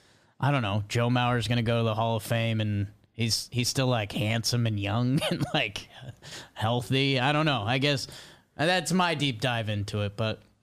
i don't know joe Maurer's going to go to the hall of fame and he's he's still like handsome and young and like healthy i don't know i guess that's my deep dive into it but